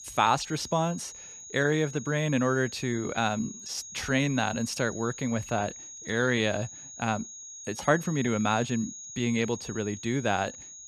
fast response area of the brain in order to um train that and start working with that area um it's hard for me to imagine being able to really do that